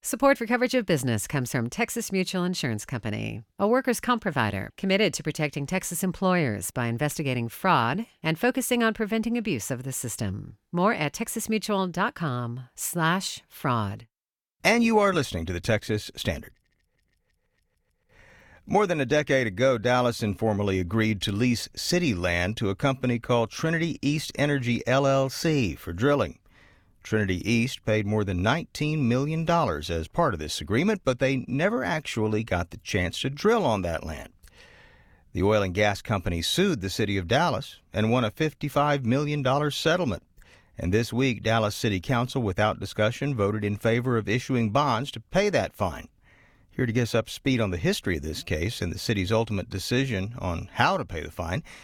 Support for coverage of business comes from Texas Mutual Insurance Company, a workers' comp provider committed to protecting Texas employers by investigating fraud and focusing on preventing abuse of the system. More at texasmutual.com/fraud. And you are listening to the Texas Standard. More than a decade ago, Dallas informally agreed to lease city land to a company called Trinity East Energy LLC for drilling. Trinity East paid more than $19 million as part of this agreement, but they never actually got the chance to drill on that land. The oil and gas company sued the city of Dallas and won a $55 million settlement. And this week, Dallas City Council, without discussion, voted in favor of issuing bonds to pay that fine. Here to get us up speed on the history of this case and the city's ultimate decision on how to pay the fine